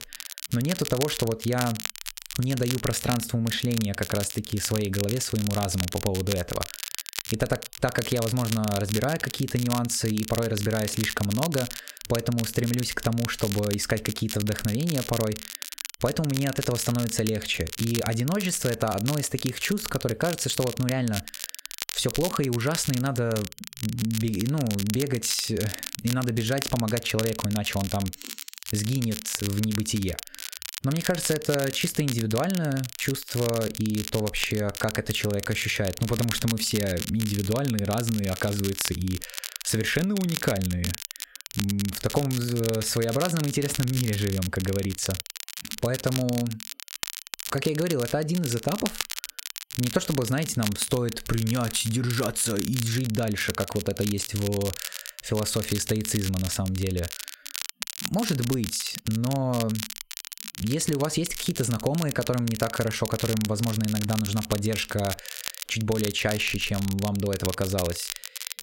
Но нету того, что вот я не даю пространству мышления как раз-таки своей голове, своему разуму по поводу этого. И это так, так, как я, возможно, разбираю какие-то нюансы и порой разбираю слишком много, поэтому стремлюсь к тому, чтобы искать какие-то вдохновения порой, поэтому мне от этого становится легче. И одиночество — это одно из таких чувств, которые кажется, что вот ну реально все плохо и ужасно, и надо бе- ну, бегать, и надо бежать, помогать человеку, иначе он там сгинет в небытие. Но мне кажется, это чисто индивидуальное чувство и то вообще, как это человек ощущает. Ну, потому что мы все индивидуальные, разные, оказывается, и совершенно уникальные. В таком своеобразном интересном мире живем, как говорится. Поэтому, как я и говорил, это один из этапов. Не то чтобы, знаете, нам стоит принять, держаться и жить дальше, как вот это есть в философии стоицизма на самом деле. Может быть, но если у вас есть какие-то знакомые, которым не так хорошо, которым, возможно, иногда нужна поддержка чуть более чаще, чем вам до этого казалось,